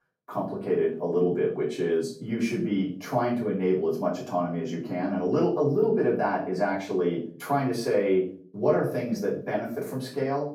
complicate it a little bit, which is you should be trying to enable as much autonomy as you can. And a little, a little bit of that is actually trying to say, what are things that benefit from scale?